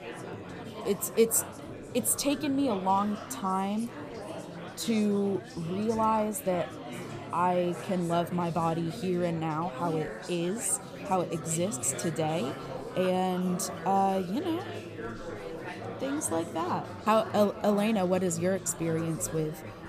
it's it's it's taken me a long time to realize that i can love my body here and now how it is how it exists today and uh you know things like that how Al- elena what is your experience with